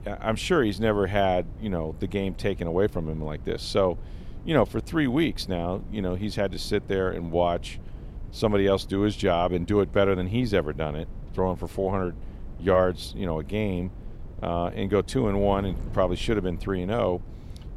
I'm sure he's never had you know the game taken away from him like this. So, you know, for three weeks now, you know he's had to sit there and watch somebody else do his job and do it better than he's ever done it, throwing for 400 yards, you know, a game uh, and go two and one and probably should have been three and zero.